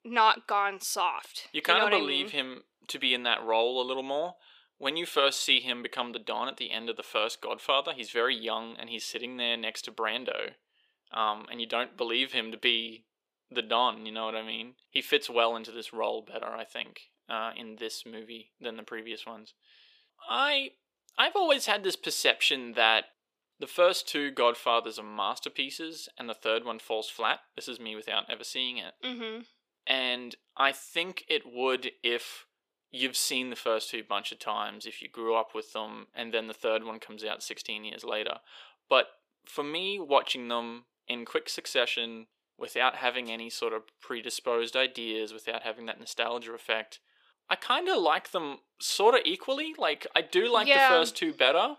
not gone soft. You you kinda believe him to be in that role a little more. When you first see him become the Don at the end of the first Godfather, he's very young and he's sitting there next to Brando, um, and you don't believe him to be the Don. You know what I mean? He fits well into this role better, I think, uh, in this movie than the previous ones. I I've always had this perception that the first two Godfathers are masterpieces, and the third one falls flat. This is me without ever seeing it, mm-hmm. and I think it would if you've seen the first two bunch of times if you grew up with them and then the third one comes out 16 years later but for me watching them in quick succession without having any sort of predisposed ideas without having that nostalgia effect i kind of like them sort of equally like i do like yeah. the first two better